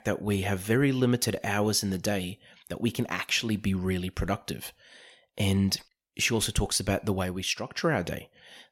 that we have very limited hours in the day that we can actually be really productive. And she also talks about the way we structure our day.